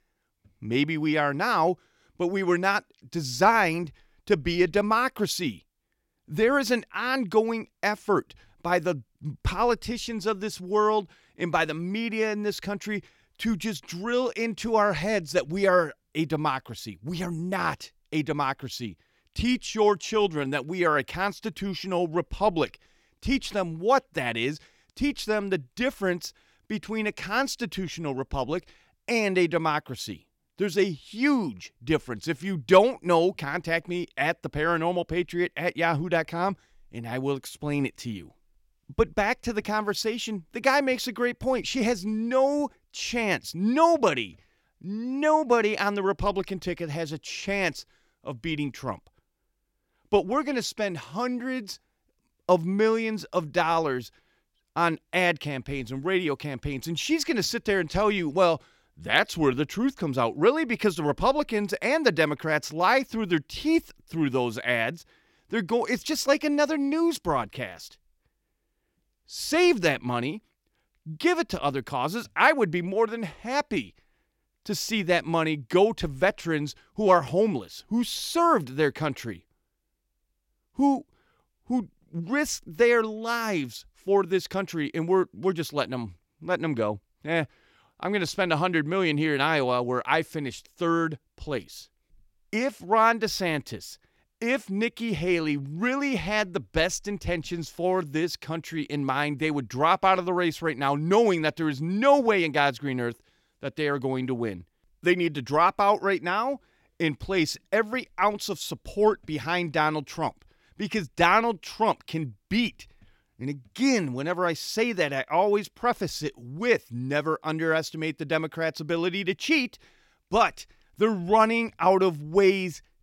maybe we are now, but we were not designed to be a democracy. There is an ongoing effort by the politicians of this world and by the media in this country to just drill into our heads that we are a democracy. We are not a democracy. Teach your children that we are a constitutional republic. Teach them what that is. Teach them the difference between a constitutional republic and a democracy. There's a huge difference. If you don't know, contact me at the Paranormalpatriot at yahoo.com and I will explain it to you. But back to the conversation. The guy makes a great point. She has no chance. Nobody, nobody on the Republican ticket has a chance of beating Trump. But we're going to spend hundreds of millions of dollars on ad campaigns and radio campaigns. And she's going to sit there and tell you, well, that's where the truth comes out. Really? Because the Republicans and the Democrats lie through their teeth through those ads. They're go- it's just like another news broadcast. Save that money, give it to other causes. I would be more than happy to see that money go to veterans who are homeless, who served their country. Who who risk their lives for this country and we're, we're just letting them letting them go. Eh, I'm gonna spend a hundred million here in Iowa where I finished third place. If Ron DeSantis, if Nikki Haley really had the best intentions for this country in mind, they would drop out of the race right now, knowing that there is no way in God's Green Earth that they are going to win. They need to drop out right now and place every ounce of support behind Donald Trump because donald trump can beat and again whenever i say that i always preface it with never underestimate the democrats ability to cheat but they're running out of ways